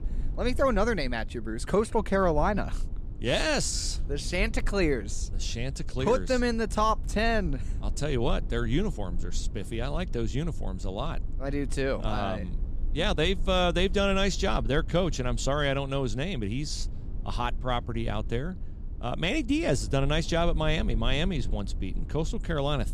let me throw another name at you Bruce coastal Carolina. Yes, the Santa Clears. The Santa Clears put them in the top ten. I'll tell you what, their uniforms are spiffy. I like those uniforms a lot. I do too. Um, I... Yeah, they've uh, they've done a nice job. Their coach, and I'm sorry I don't know his name, but he's a hot property out there. Uh, Manny Diaz has done a nice job at Miami. Miami's once beaten Coastal Carolina